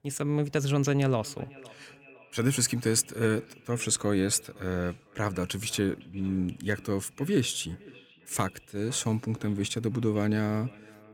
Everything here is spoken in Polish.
niesamowite zrządzenie losu? Przede wszystkim to jest, to wszystko jest prawda. Oczywiście jak to w powieści, fakty są punktem wyjścia do budowania,